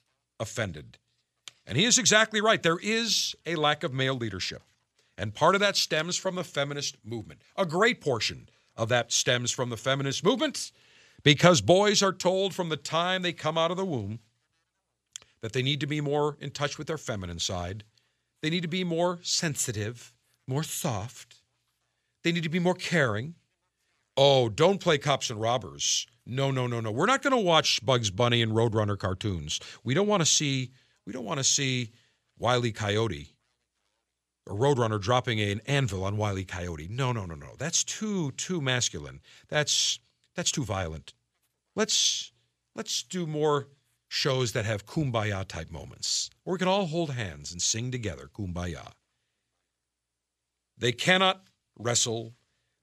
offended. And he is exactly right. There is a lack of male leadership. And part of that stems from the feminist movement. A great portion of that stems from the feminist movement because boys are told from the time they come out of the womb that they need to be more in touch with their feminine side they need to be more sensitive more soft they need to be more caring oh don't play cops and robbers no no no no we're not going to watch bugs bunny and roadrunner cartoons we don't want to see we don't want to see wiley coyote a roadrunner dropping an anvil on wiley coyote no no no no that's too too masculine that's that's too violent let's let's do more shows that have kumbaya type moments where we can all hold hands and sing together kumbaya they cannot wrestle